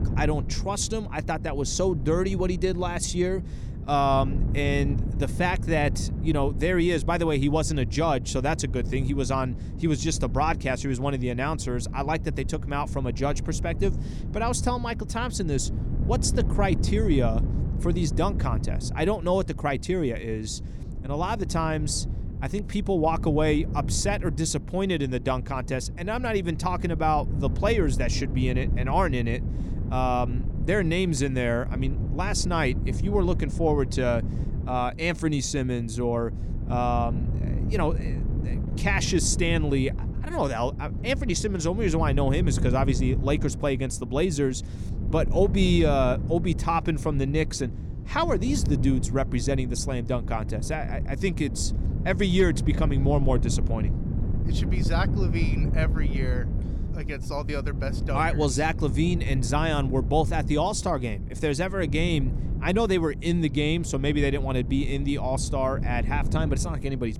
I don't trust him. I thought that was so dirty what he did last year um and the fact that you know there he is by the way he wasn't a judge so that's a good thing he was on he was just a broadcaster he was one of the announcers i like that they took him out from a judge perspective but i was telling michael thompson this what's the criteria for these dunk contests i don't know what the criteria is and a lot of the times i think people walk away upset or disappointed in the dunk contest and i'm not even talking about the players that should be in it and aren't in it um, are names in there. I mean, last night, if you were looking forward to uh, Anthony Simmons or, um, you know, Cassius Stanley, I don't know that Anthony Simmons. The only reason why I know him is because obviously Lakers play against the Blazers. But Obi uh, Obi Toppin from the Knicks, and how are these the dudes representing the slam dunk contest? I I think it's every year it's becoming more and more disappointing. It should be Zach Levine every year against all the other best daughters. all right well zach levine and zion were both at the all-star game if there's ever a game i know they were in the game so maybe they didn't want to be in the all-star at halftime but it's not like anybody's